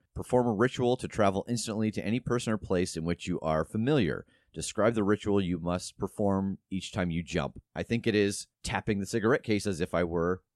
perform a ritual to travel instantly to any person or place in which you are familiar describe the ritual you must perform each time you jump i think it is tapping the cigarette case as if i were